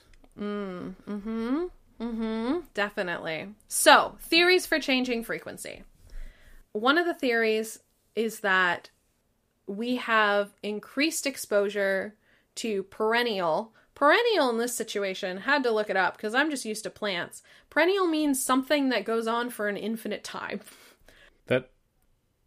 Mm hmm. Mm hmm. Definitely. So, theories for changing frequency. One of the theories is that we have increased exposure. To perennial. Perennial in this situation, had to look it up because I'm just used to plants. Perennial means something that goes on for an infinite time. That